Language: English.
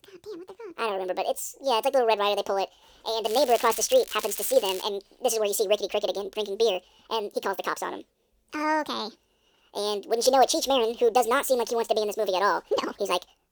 damn, what they're called? I don't remember, but it's yeah, it's like the little red rider. They pull it, and the neighbor across the street happens to see them, and this is where you see Rickety Cricket again drinking beer, and he calls the cops on him. Okay. And wouldn't you know it? Cheech Marin, who does not seem like he wants to be in this movie at all. No. He's like,